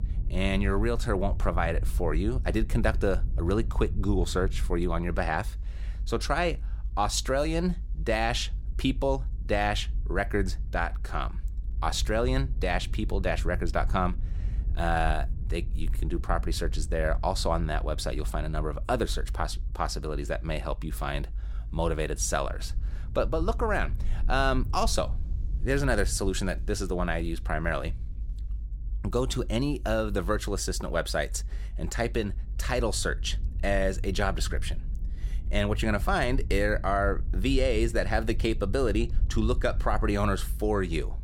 and your realtor won't provide it for you, I did conduct a, a really quick Google search for you on your behalf. So try Australian people records.com. Australian people records.com. Uh, they, you can do property searches there also on that website, you'll find a number of other search pos- possibilities that may help you find motivated sellers, but, but look around. Um, also there's another solution that this is the one I use primarily go to any of the virtual assistant websites and type in title search as a job description. And what you're going to find are VAs that have the capability to look up property owners for you.